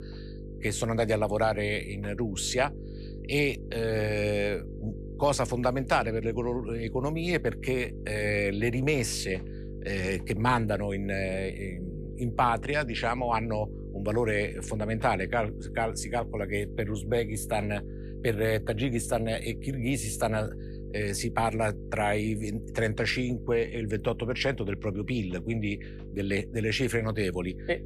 che Sono andati a lavorare in Russia e eh, cosa fondamentale per le economie perché eh, le rimesse eh, che mandano in, in, in patria, diciamo, hanno un valore fondamentale. Cal- cal- si calcola che per Uzbekistan, per eh, Tajikistan e Kirghizistan. Eh, si parla tra il 35 e il 28% del proprio PIL, quindi delle, delle cifre notevoli.